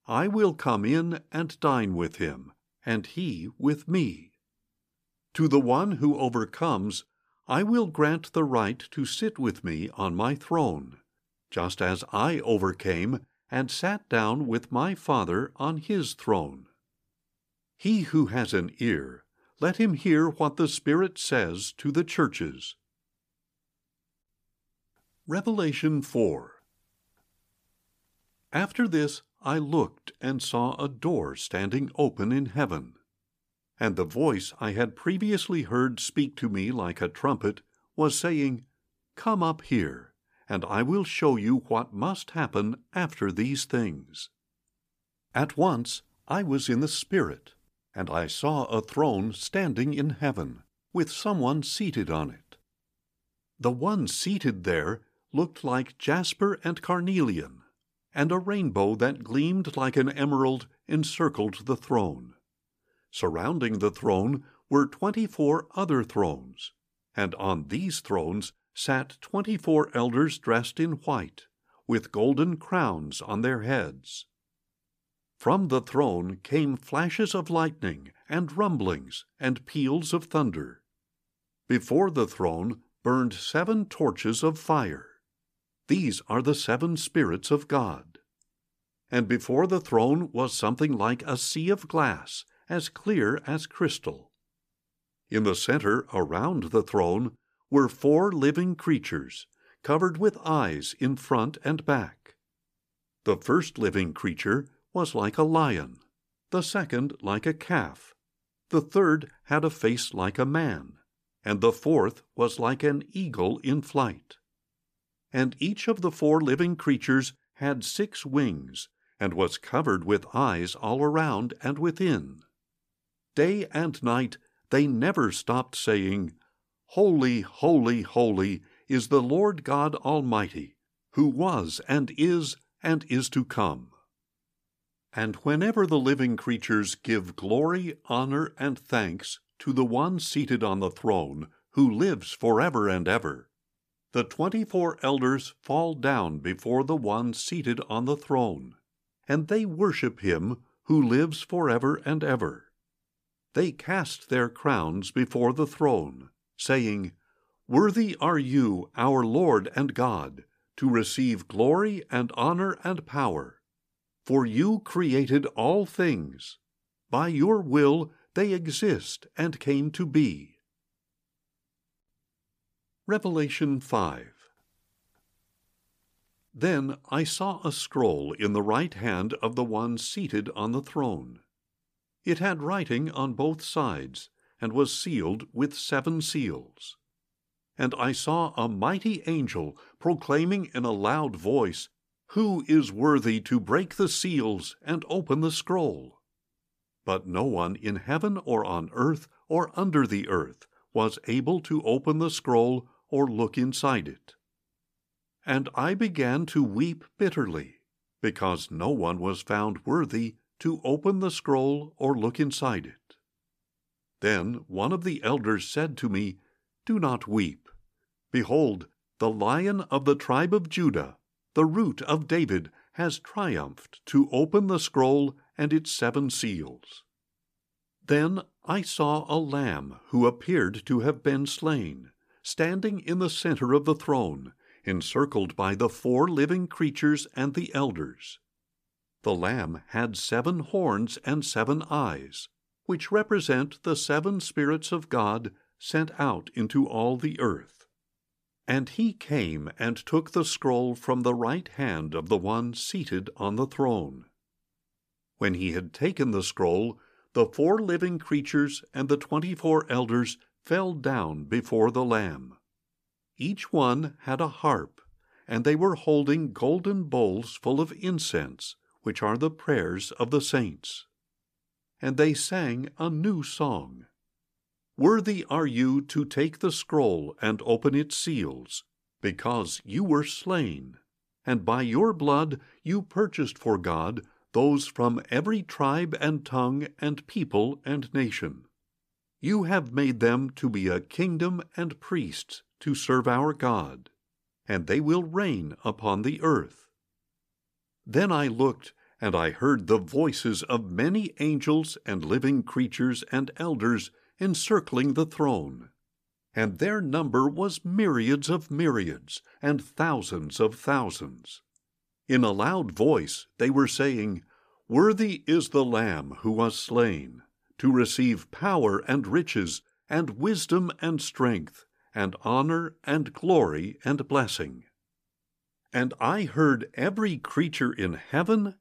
I will come in and dine with him, and he with me. To the one who overcomes, I will grant the right to sit with me on my throne, just as I overcame and sat down with my Father on his throne. He who has an ear, Let him hear what the Spirit says to the churches. Revelation 4 After this, I looked and saw a door standing open in heaven. And the voice I had previously heard speak to me like a trumpet was saying, Come up here, and I will show you what must happen after these things. At once I was in the Spirit. And I saw a throne standing in heaven, with someone seated on it. The one seated there looked like jasper and carnelian, and a rainbow that gleamed like an emerald encircled the throne. Surrounding the throne were twenty four other thrones, and on these thrones sat twenty four elders dressed in white, with golden crowns on their heads. From the throne came flashes of lightning, and rumblings, and peals of thunder. Before the throne burned seven torches of fire. These are the seven spirits of God. And before the throne was something like a sea of glass, as clear as crystal. In the center, around the throne, were four living creatures, covered with eyes in front and back. The first living creature, was like a lion, the second like a calf, the third had a face like a man, and the fourth was like an eagle in flight. And each of the four living creatures had six wings, and was covered with eyes all around and within. Day and night they never stopped saying, Holy, holy, holy is the Lord God Almighty, who was and is and is to come. And whenever the living creatures give glory honor and thanks to the one seated on the throne who lives forever and ever the 24 elders fall down before the one seated on the throne and they worship him who lives forever and ever they cast their crowns before the throne saying worthy are you our lord and god to receive glory and honor and power for you created all things. By your will they exist and came to be. Revelation 5 Then I saw a scroll in the right hand of the one seated on the throne. It had writing on both sides, and was sealed with seven seals. And I saw a mighty angel proclaiming in a loud voice, who is worthy to break the seals and open the scroll? But no one in heaven or on earth or under the earth was able to open the scroll or look inside it. And I began to weep bitterly, because no one was found worthy to open the scroll or look inside it. Then one of the elders said to me, Do not weep. Behold, the lion of the tribe of Judah. The root of David has triumphed to open the scroll and its seven seals. Then I saw a lamb who appeared to have been slain, standing in the center of the throne, encircled by the four living creatures and the elders. The lamb had seven horns and seven eyes, which represent the seven spirits of God sent out into all the earth. And he came and took the scroll from the right hand of the one seated on the throne. When he had taken the scroll, the four living creatures and the twenty four elders fell down before the Lamb. Each one had a harp, and they were holding golden bowls full of incense, which are the prayers of the saints. And they sang a new song. Worthy are you to take the scroll and open its seals, because you were slain, and by your blood you purchased for God those from every tribe and tongue and people and nation. You have made them to be a kingdom and priests to serve our God, and they will reign upon the earth. Then I looked, and I heard the voices of many angels and living creatures and elders Encircling the throne. And their number was myriads of myriads, and thousands of thousands. In a loud voice they were saying, Worthy is the Lamb who was slain, to receive power and riches, and wisdom and strength, and honor and glory and blessing. And I heard every creature in heaven